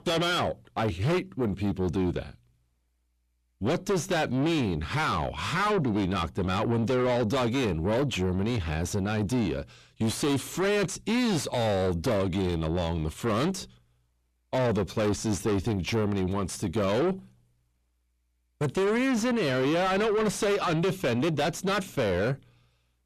them out. I hate when people do that. What does that mean? How? How do we knock them out when they're all dug in? Well, Germany has an idea. You say France is all dug in along the front, all the places they think Germany wants to go but there is an area i don't want to say undefended that's not fair